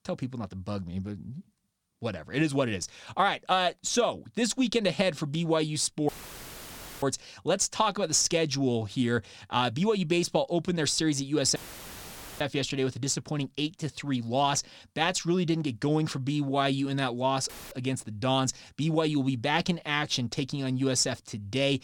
tell people not to bug me but whatever it is what it is all right uh, so this weekend ahead for BYU sports let's talk about the schedule here uh, BYU baseball opened their series at USF yesterday with a disappointing eight to three loss bats really didn't get going for BYU in that loss against the Dons BYU will be back in action taking on USF today